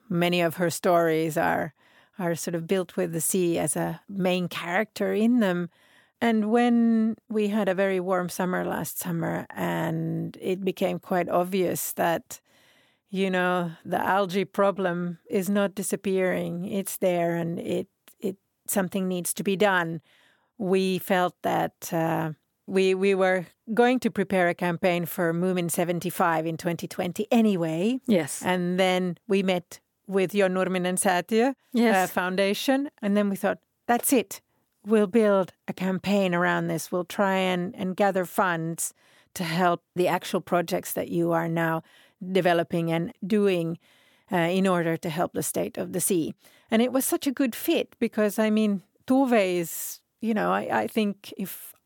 many of her stories are, are sort of built with the sea as a main character in them. And when we had a very warm summer last summer and it became quite obvious that, you know, the algae problem is not disappearing, it's there and it it something needs to be done. We felt that uh, we we were going to prepare a campaign for Moomin 75 in 2020 anyway. Yes. And then we met with your Norman and Satya yes. uh, foundation. And then we thought, that's it we'll build a campaign around this. we'll try and, and gather funds to help the actual projects that you are now developing and doing uh, in order to help the state of the sea. and it was such a good fit because, i mean, tove is, you know, i, I think if